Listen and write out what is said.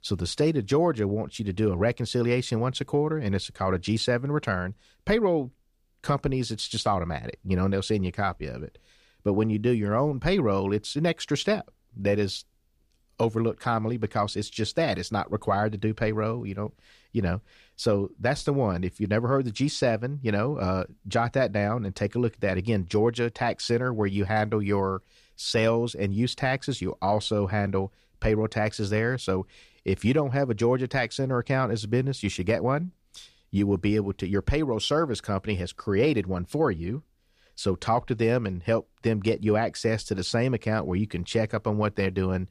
So the state of Georgia wants you to do a reconciliation once a quarter and it's called a G7 return. Payroll companies, it's just automatic, you know, and they'll send you a copy of it. But when you do your own payroll, it's an extra step that is overlooked commonly because it's just that it's not required to do payroll you don't you know so that's the one if you've never heard of the G7 you know uh jot that down and take a look at that again Georgia tax center where you handle your sales and use taxes you also handle payroll taxes there so if you don't have a Georgia tax center account as a business you should get one you will be able to your payroll service company has created one for you so talk to them and help them get you access to the same account where you can check up on what they're doing